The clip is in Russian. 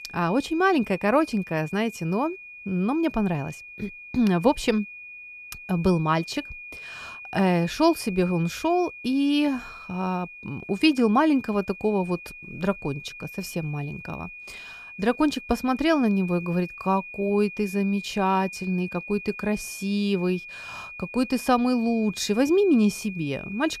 А, очень маленькая, коротенькая, знаете, но, но мне понравилась в общем, был мальчик, шел себе, он шел и увидел маленького такого вот дракончика, совсем маленького. Дракончик посмотрел на него и говорит, какой ты замечательный, какой ты красивый, какой ты самый лучший, возьми меня себе.